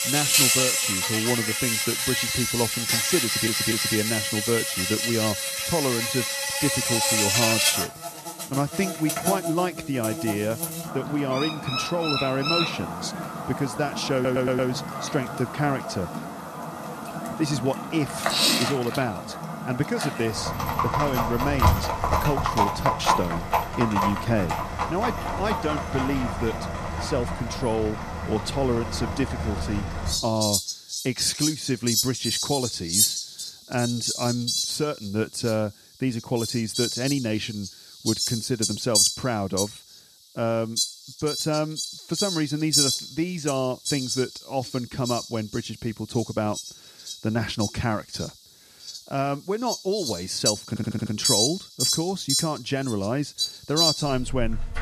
national virtues, or one of the things that British people often consider to be a national virtue, that we are tolerant of difficulty or hardship. And I think we quite like the idea that we are in control of our emotions, because that shows strength of character. This is what if is all about. And because of this, the poem remains a cultural touchstone in the UK. Now, I, I don't believe that self control or tolerance of difficulty are exclusively British qualities, and I'm certain that uh, these are qualities that any nation would consider themselves proud of. Um, but um, for some reason, these are, the th- these are things that often come up when British people talk about the national character. Um, we're not always self controlled, of course. You can't generalize. There are times when